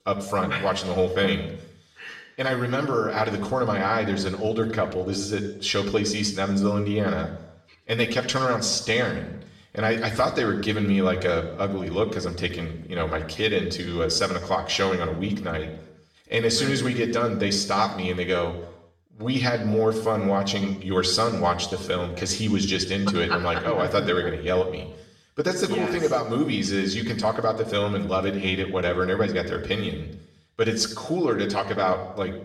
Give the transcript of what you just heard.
up front watching the whole thing. and I remember out of the corner of my eye, there's an older couple. This is at Showplace East, in Evansville, Indiana, and they kept turning around, staring. And I, I thought they were giving me like a ugly look because I'm taking you know my kid into a seven o'clock showing on a weeknight. And as soon right. as we get done, they stop me and they go, "We had more fun watching your son watch the film because he was just into it." And I'm like, "Oh, I thought they were going to yell at me," but that's the cool yes. thing about movies is you can talk about the film and love it, hate it, whatever, and everybody's got their opinion. But it's cooler to talk about like